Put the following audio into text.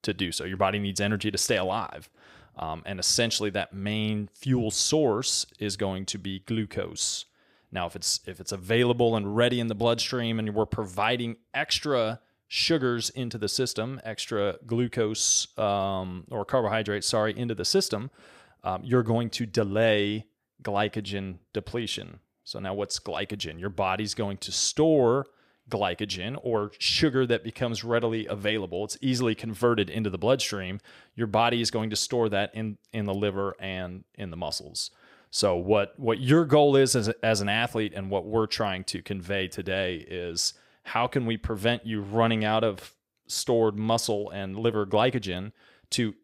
to do so. Your body needs energy to stay alive. Um, and essentially, that main fuel source is going to be glucose. Now, if it's, if it's available and ready in the bloodstream and we're providing extra sugars into the system, extra glucose um, or carbohydrates, sorry, into the system, um, you're going to delay glycogen depletion so now what's glycogen your body's going to store glycogen or sugar that becomes readily available it's easily converted into the bloodstream your body is going to store that in, in the liver and in the muscles so what, what your goal is as, a, as an athlete and what we're trying to convey today is how can we prevent you running out of stored muscle and liver glycogen to